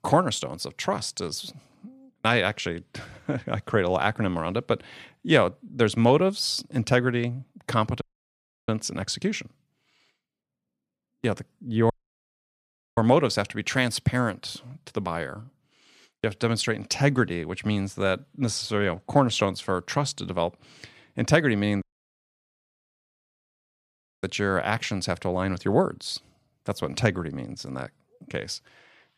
cornerstones of trust. Is I actually I create a little acronym around it. But you know, there's motives, integrity, competence, and execution. Yeah, you know, your motives have to be transparent to the buyer. You have to demonstrate integrity, which means that you necessary, know, cornerstones for trust to develop. Integrity meaning that your actions have to align with your words. That's what integrity means in that case.